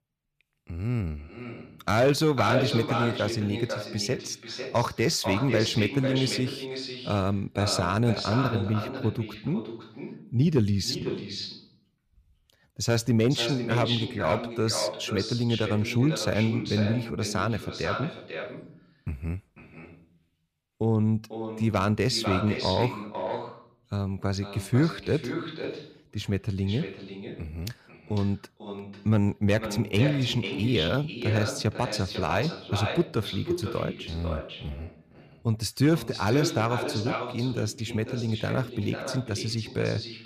Mhm. Also waren die Schmetterlinge quasi negativ besetzt. Auch deswegen, weil Schmetterlinge sich ähm, bei Sahne und anderen Milchprodukten niederließen. Das heißt, die Menschen haben geglaubt, dass Schmetterlinge daran schuld seien, wenn Milch oder Sahne verderben. Mhm. Und die waren deswegen auch ähm, quasi gefürchtet, die Schmetterlinge. Mhm. Und man merkt es im Englischen eher, da heißt es ja Butterfly, also Butterfliege zu Deutsch. Mhm. Und es dürfte alles darauf zurückgehen, dass die Schmetterlinge danach belegt sind, dass sie sich bei